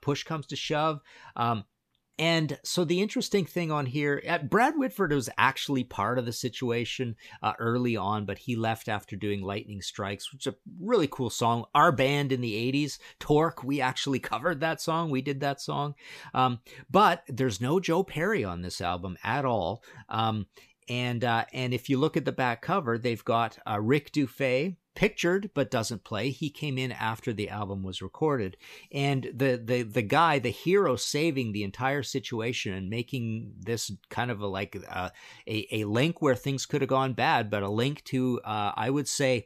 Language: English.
Push comes to shove. Um, and so the interesting thing on here, Brad Whitford was actually part of the situation early on, but he left after doing Lightning Strikes, which is a really cool song. Our band in the 80s, Torque, we actually covered that song. We did that song. Um, but there's no Joe Perry on this album at all. Um, and, uh, and if you look at the back cover, they've got uh, Rick Dufay pictured, but doesn't play. He came in after the album was recorded and the, the, the guy, the hero saving the entire situation and making this kind of a, like, uh, a, a link where things could have gone bad, but a link to, uh, I would say